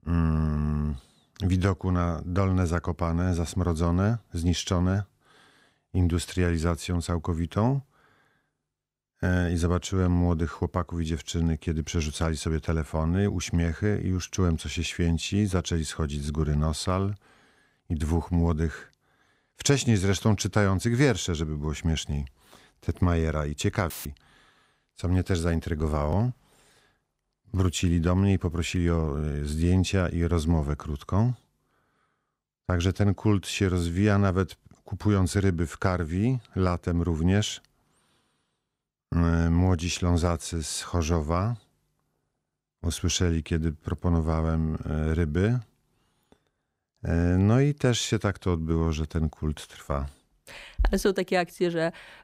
mm, widoku na Dolne Zakopane, zasmrodzone, zniszczone industrializacją całkowitą. I zobaczyłem młodych chłopaków i dziewczyny, kiedy przerzucali sobie telefony, uśmiechy, i już czułem, co się święci. Zaczęli schodzić z góry nosal, i dwóch młodych, wcześniej zresztą czytających wiersze, żeby było śmieszniej, Tetmajera i ciekawiej, co mnie też zaintrygowało. Wrócili do mnie i poprosili o zdjęcia i rozmowę krótką. Także ten kult się rozwija, nawet kupując ryby w karwi, latem również. Młodzi Ślązacy z Chorzowa usłyszeli, kiedy proponowałem ryby, no i też się tak to odbyło, że ten kult trwa. Ale są takie akcje, że